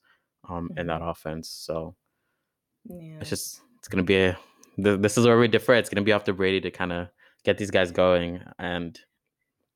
um, mm-hmm. in that offense. So yes. it's just it's gonna be a the, this is where we defer. It's gonna be off to Brady to kind of. Get these guys going, and